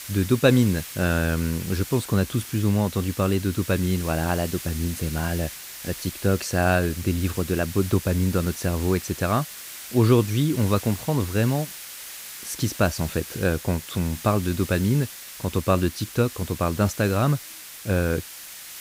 de dopamine. Euh, je pense qu'on a tous plus ou moins entendu parler de dopamine. Voilà, la dopamine, c'est mal. Euh, TikTok, ça délivre de la dopamine dans notre cerveau, etc. Aujourd'hui, on va comprendre vraiment ce qui se passe en fait. Euh, quand on parle de dopamine, quand on parle de TikTok, quand on parle d'Instagram, euh,